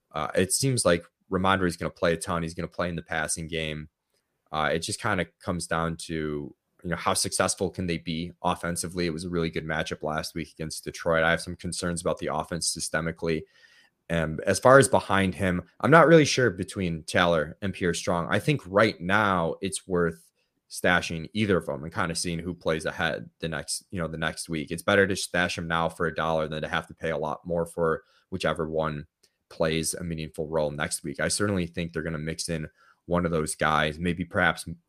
it seems like. Ramondre is going to play a ton. He's going to play in the passing game. Uh, it just kind of comes down to, you know, how successful can they be offensively? It was a really good matchup last week against Detroit. I have some concerns about the offense systemically. And as far as behind him, I'm not really sure between Taylor and Pierre Strong. I think right now it's worth stashing either of them and kind of seeing who plays ahead the next, you know, the next week. It's better to stash him now for a dollar than to have to pay a lot more for whichever one plays a meaningful role next week i certainly think they're going to mix in one of those guys maybe perhaps